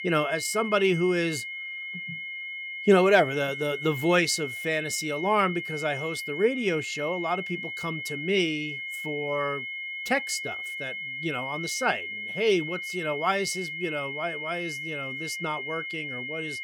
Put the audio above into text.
you know, as somebody who is you know whatever the the the voice of fantasy alarm because i host the radio show a lot of people come to me for tech stuff that you know on the site and hey what's you know why is this you know why why is you know this not working or what is